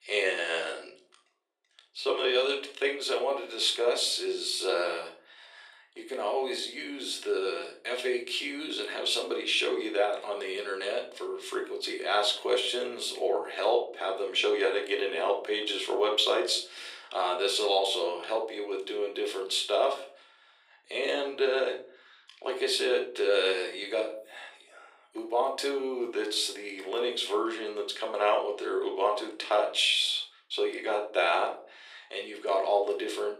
And some of the other things I want to discuss is uh, you can always use the FAQs and have somebody show you that on the internet for frequency asked questions or help. Have them show you how to get into help pages for websites. Uh, this will also help you with doing different stuff. And, uh, like I said, uh, you got Ubuntu, that's the Linux version that's coming out with their Ubuntu Touch. So, you got that. And you've got all the different